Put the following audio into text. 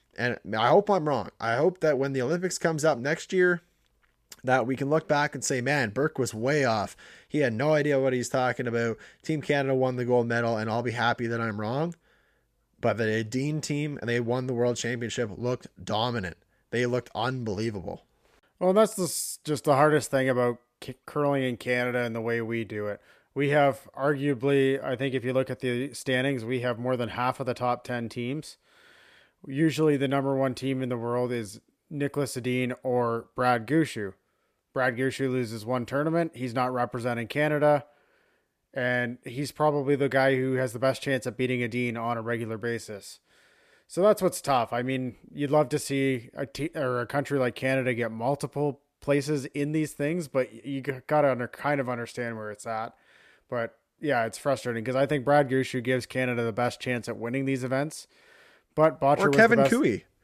And I hope I'm wrong. I hope that when the Olympics comes up next year, that we can look back and say, man, Burke was way off. He had no idea what he's talking about. Team Canada won the gold medal, and I'll be happy that I'm wrong. But the Dean team and they won the world championship looked dominant. They looked unbelievable. Well, that's just the hardest thing about curling in Canada and the way we do it. We have, arguably, I think if you look at the standings, we have more than half of the top 10 teams. Usually, the number one team in the world is Nicholas Adine or Brad Gushu. Brad Gushu loses one tournament, he's not representing Canada, and he's probably the guy who has the best chance of beating Adine on a regular basis. So that's what's tough. I mean, you'd love to see a te- or a country like Canada get multiple places in these things, but you got to under- kind of understand where it's at. But yeah, it's frustrating because I think Brad Gushue gives Canada the best chance at winning these events. But Botcher or Kevin best- Cooey.